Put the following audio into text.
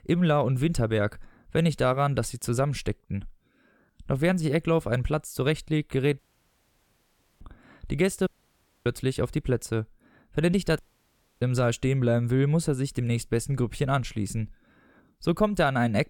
Imler und Winterberg, wenn nicht daran, dass sie zusammensteckten? Noch während sich Eckloff einen Platz zurechtlegt, gerät Stehempfang. Die Gäste plötzlich auf die Plätze. Wenn er nicht als mitten im Saal stehen bleiben will, muss er sich demnächst besten Grüppchen anschließen. So kommt er an einen